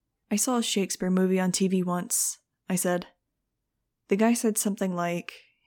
I saw a Shakespeare movie on TV once, I said. The guy said something like